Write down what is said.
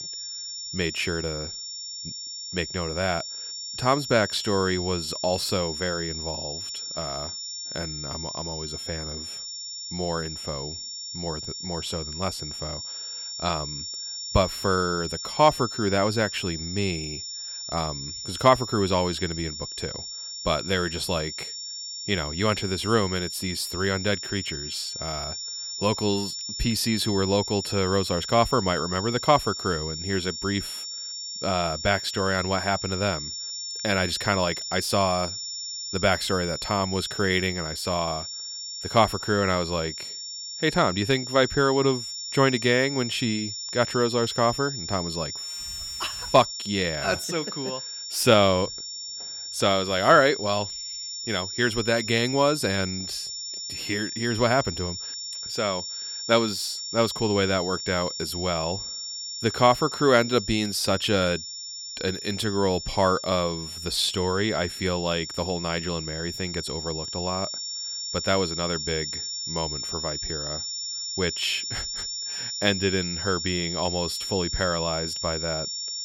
made sure to make note of that. Tom's backstory was also very involved. Uh, and I'm, I'm always a fan of more info, more, th- more so than less info. Um, but for the coffer crew, that was actually me. Um, cause the coffer crew was always going to be in book two, but they were just like, you know, you enter this room and it's these three undead creatures. Uh, Locals PCs who were local to Rosar's Coffer might remember the Coffer Crew, and here's a brief uh, backstory on what happened to them. And I just kind of like I saw the backstory that Tom was creating, and I saw the Coffer Crew, and I was like, "Hey Tom, do you think Viper would have joined a gang when she got to Rosar's Coffer?" And Tom was like, "Fuck yeah, that's so cool." So, so I was like, "All right, well, you know, here's what that gang was, and here here's what happened to them." so that was, that was cool the way that worked out as well the coffer crew ended up being such a, an integral part of the story i feel like the whole nigel and mary thing gets overlooked a lot but that was another big moment for vipera which ended in her being almost fully paralyzed by that